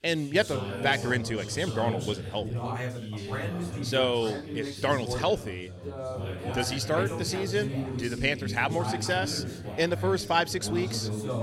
and you have to factor into like Sam Darnold wasn't healthy. So if Darnold's healthy, does he start the season? Do the Panthers have more success in the first five, six weeks